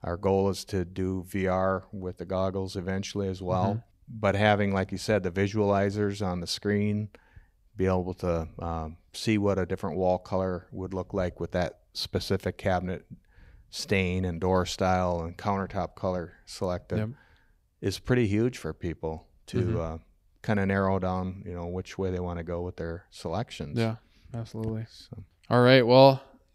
our goal is to do vr with the goggles eventually as well mm-hmm. but having like you said the visualizers on the screen be able to um, see what a different wall color would look like with that specific cabinet stain and door style and countertop color selected yep. is pretty huge for people to mm-hmm. uh, kind of narrow down. You know which way they want to go with their selections. Yeah, absolutely. So. All right. Well,